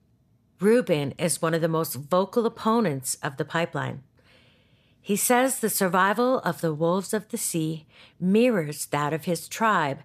Rubin is one of the most vocal opponents of the pipeline. He says the survival of the wolves of the sea mirrors that of his tribe